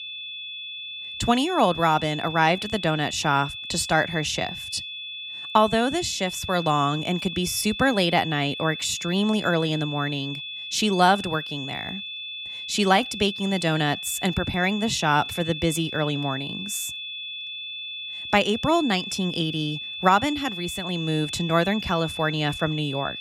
20 year old Robin arrived at the donut shop to start her shift. Although the shifts were long and could be super late at night or extremely early in the morning, she loved working there. She liked baking the donuts and preparing the shop for the busy early mornings. By April 1980, Robin had recently moved to Northern California from New